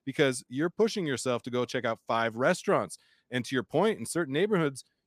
because you're pushing yourself to go check out five restaurants and to your point in certain neighborhoods